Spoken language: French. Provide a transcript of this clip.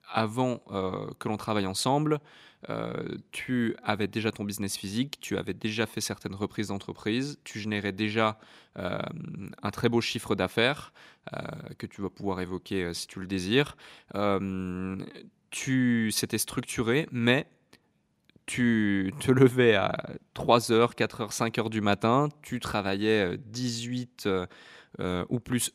avant euh, que l'on travaille ensemble euh, tu avais déjà ton business physique tu avais déjà fait certaines reprises d'entreprise tu générais déjà euh, un très beau chiffre d'affaires euh, que tu vas pouvoir évoquer euh, si tu le désires euh, tu c'était structuré mais tu te levais à 3h 4h 5h du matin tu travaillais 18h euh, euh, ou plus